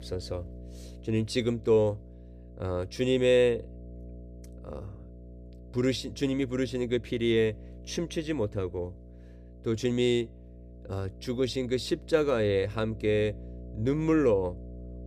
주님, 지금또 어, 주님의 어, 부르시, 주님이 부르시는 그 피리에 춤추지 못하고, 또 주님이 아, 죽으신 그 십자가에 함께 눈물로